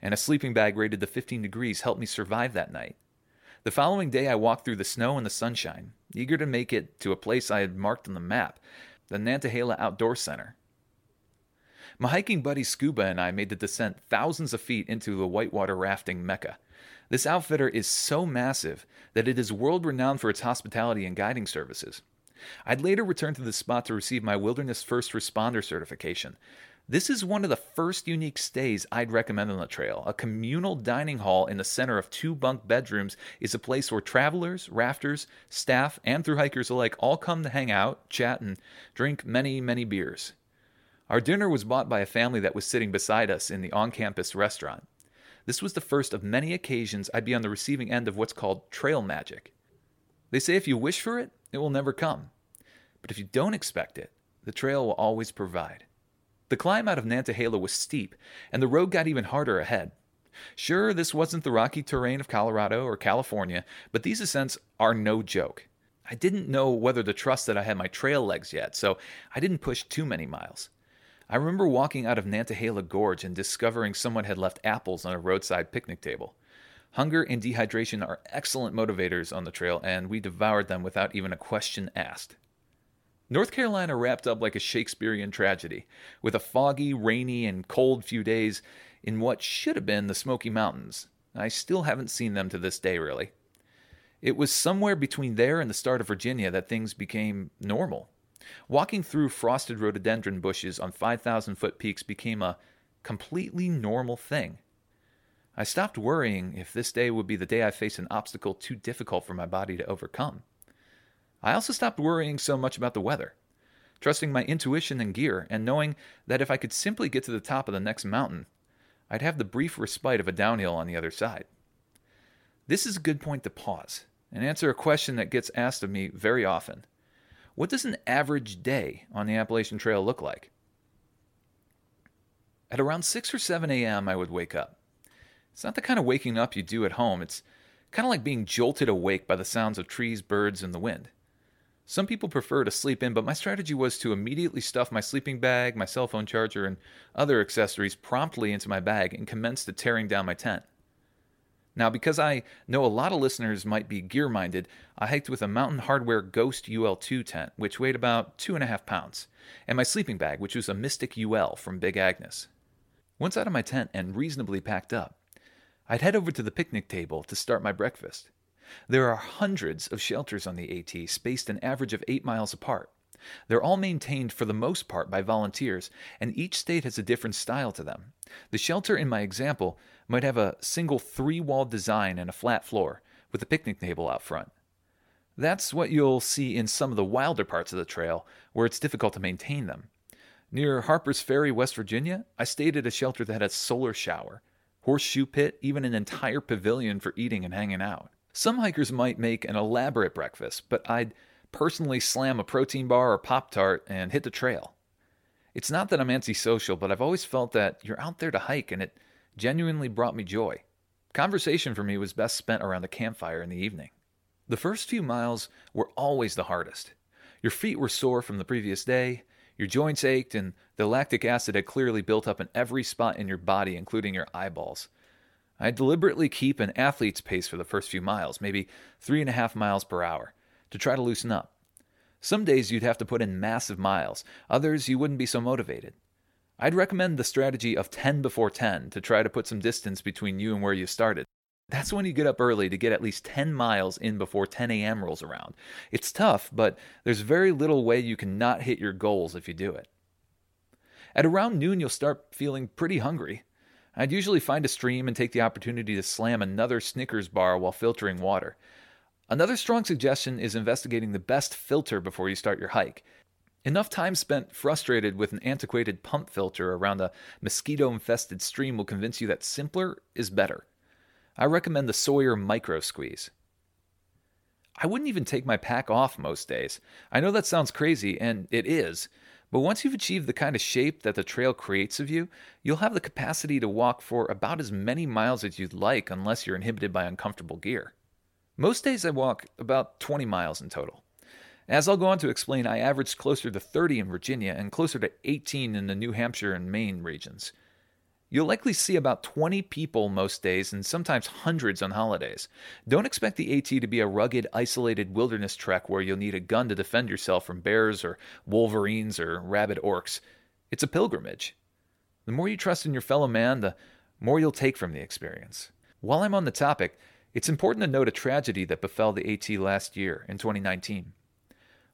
and a sleeping bag rated to 15 degrees helped me survive that night. The following day I walked through the snow and the sunshine, eager to make it to a place I had marked on the map, the Nantahala Outdoor Center. My hiking buddy scuba and I made the descent thousands of feet into the whitewater rafting mecca. This outfitter is so massive that it is world renowned for its hospitality and guiding services. I'd later return to the spot to receive my wilderness first responder certification. This is one of the first unique stays I'd recommend on the trail. A communal dining hall in the center of two bunk bedrooms is a place where travelers, rafters, staff, and through hikers alike all come to hang out, chat, and drink many, many beers. Our dinner was bought by a family that was sitting beside us in the on campus restaurant. This was the first of many occasions I'd be on the receiving end of what's called trail magic. They say if you wish for it, it will never come. But if you don't expect it, the trail will always provide. The climb out of Nantahala was steep, and the road got even harder ahead. Sure, this wasn't the rocky terrain of Colorado or California, but these ascents are no joke. I didn't know whether to trust that I had my trail legs yet, so I didn't push too many miles. I remember walking out of Nantahala Gorge and discovering someone had left apples on a roadside picnic table. Hunger and dehydration are excellent motivators on the trail, and we devoured them without even a question asked. North Carolina wrapped up like a Shakespearean tragedy, with a foggy, rainy, and cold few days in what should have been the Smoky Mountains. I still haven't seen them to this day, really. It was somewhere between there and the start of Virginia that things became normal. Walking through frosted rhododendron bushes on 5,000 foot peaks became a completely normal thing. I stopped worrying if this day would be the day I face an obstacle too difficult for my body to overcome. I also stopped worrying so much about the weather, trusting my intuition and gear, and knowing that if I could simply get to the top of the next mountain, I'd have the brief respite of a downhill on the other side. This is a good point to pause and answer a question that gets asked of me very often What does an average day on the Appalachian Trail look like? At around 6 or 7 a.m., I would wake up. It's not the kind of waking up you do at home, it's kind of like being jolted awake by the sounds of trees, birds, and the wind. Some people prefer to sleep in, but my strategy was to immediately stuff my sleeping bag, my cell phone charger, and other accessories promptly into my bag and commence the tearing down my tent. Now, because I know a lot of listeners might be gear-minded, I hiked with a Mountain Hardware Ghost UL2 tent, which weighed about two and a half pounds, and my sleeping bag, which was a Mystic UL from Big Agnes. Once out of my tent and reasonably packed up, I'd head over to the picnic table to start my breakfast. There are hundreds of shelters on the A.T. spaced an average of eight miles apart. They are all maintained for the most part by volunteers, and each state has a different style to them. The shelter in my example might have a single three walled design and a flat floor, with a picnic table out front. That's what you'll see in some of the wilder parts of the trail where it's difficult to maintain them. Near Harper's Ferry, West Virginia, I stayed at a shelter that had a solar shower, horseshoe pit, even an entire pavilion for eating and hanging out some hikers might make an elaborate breakfast but i'd personally slam a protein bar or pop tart and hit the trail it's not that i'm antisocial but i've always felt that you're out there to hike and it genuinely brought me joy. conversation for me was best spent around the campfire in the evening the first few miles were always the hardest your feet were sore from the previous day your joints ached and the lactic acid had clearly built up in every spot in your body including your eyeballs i deliberately keep an athlete's pace for the first few miles maybe three and a half miles per hour to try to loosen up some days you'd have to put in massive miles others you wouldn't be so motivated i'd recommend the strategy of 10 before 10 to try to put some distance between you and where you started that's when you get up early to get at least 10 miles in before 10 a.m. rolls around it's tough but there's very little way you can not hit your goals if you do it at around noon you'll start feeling pretty hungry. I'd usually find a stream and take the opportunity to slam another Snickers bar while filtering water. Another strong suggestion is investigating the best filter before you start your hike. Enough time spent frustrated with an antiquated pump filter around a mosquito infested stream will convince you that simpler is better. I recommend the Sawyer Micro Squeeze. I wouldn't even take my pack off most days. I know that sounds crazy, and it is. But once you've achieved the kind of shape that the trail creates of you, you'll have the capacity to walk for about as many miles as you'd like, unless you're inhibited by uncomfortable gear. Most days I walk about 20 miles in total. As I'll go on to explain, I averaged closer to 30 in Virginia and closer to 18 in the New Hampshire and Maine regions. You'll likely see about 20 people most days, and sometimes hundreds on holidays. Don't expect the AT to be a rugged, isolated wilderness trek where you'll need a gun to defend yourself from bears or wolverines or rabid orcs. It's a pilgrimage. The more you trust in your fellow man, the more you'll take from the experience. While I'm on the topic, it's important to note a tragedy that befell the AT last year, in 2019.